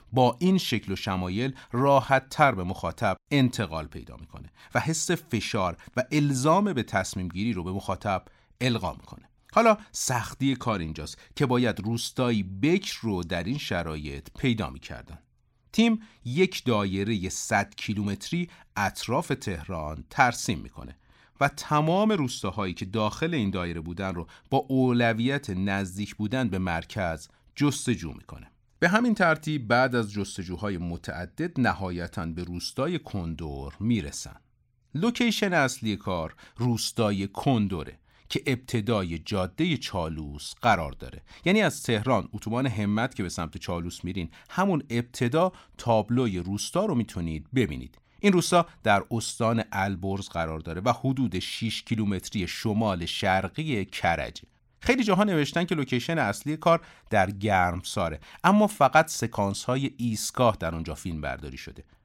با این شکل و شمایل راحت تر به مخاطب انتقال پیدا میکنه و حس فشار و الزام به تصمیم گیری رو به مخاطب القا میکنه حالا سختی کار اینجاست که باید روستایی بکر رو در این شرایط پیدا میکردند تیم یک دایره 100 کیلومتری اطراف تهران ترسیم میکنه و تمام روستاهایی که داخل این دایره بودن رو با اولویت نزدیک بودن به مرکز جستجو میکنه به همین ترتیب بعد از جستجوهای متعدد نهایتا به روستای کندور میرسن. لوکیشن اصلی کار روستای کندوره که ابتدای جاده چالوس قرار داره یعنی از تهران اتوبان همت که به سمت چالوس میرین همون ابتدا تابلوی روستا رو میتونید ببینید این روستا در استان البرز قرار داره و حدود 6 کیلومتری شمال شرقی کرج خیلی جاها نوشتن که لوکیشن اصلی کار در گرم ساره اما فقط سکانس های ایسکاه در اونجا فیلم برداری شده